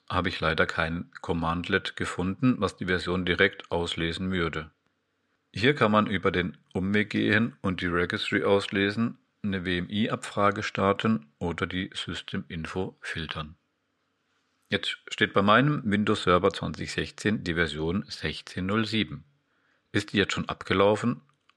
habe ich leider kein Commandlet gefunden, was die Version direkt auslesen würde. Hier kann man über den Umweg gehen und die Registry auslesen, eine WMI-Abfrage starten oder die Systeminfo filtern. Jetzt steht bei meinem Windows Server 2016, die Version 1607. Ist die jetzt schon abgelaufen?